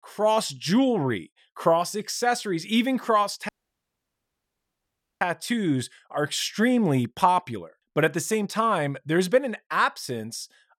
cross jewelry, cross accessories, even cross tattoos are extremely popular. But at the same time, there's been an absence